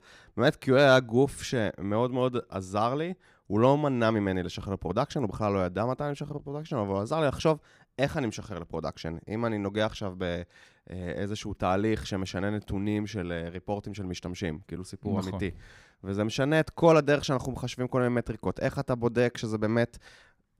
באמת, כי הוא היה גוף שמאוד מאוד עזר לי, הוא לא מנע ממני לשחרר לפרודקשן, הוא בכלל לא ידע מתי אני משחרר לפרודקשן, אבל הוא עזר לי לחשוב איך אני משחרר לפרודקשן. אם אני נוגע עכשיו באיזשהו תהליך שמשנה נתונים של ריפורטים של משתמשים, כאילו סיפור אמיתי, וזה משנה את כל הדרך שאנחנו מחשבים כל מיני מטריקות, איך אתה בודק שזה באמת...